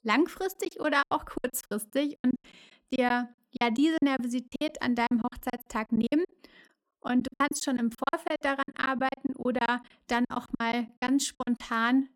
langfristig oder auch kurzfristig und dir ja diese Nervosität an deinem Hochzeitstag nehmen. Und du kannst schon im Vorfeld daran arbeiten oder dann auch mal ganz spontan